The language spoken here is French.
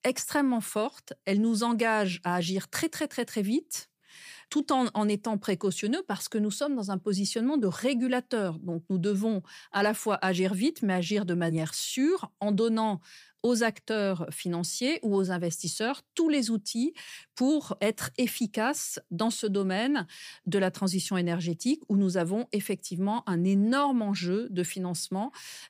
extrêmement fortes. Elles nous engagent à agir très très très très vite, tout en, en étant précautionneux parce que nous sommes dans un positionnement de régulateur. Donc nous devons à la fois agir vite, mais agir de manière sûre, en donnant aux acteurs financiers ou aux investisseurs tous les outils pour être efficaces dans ce domaine de la transition énergétique où nous avons effectivement un énorme enjeu de financement